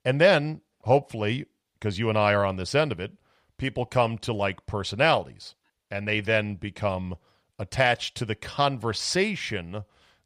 And then hopefully, because you and I are on this end of it, people come to like personalities. And they then become attached to the conversation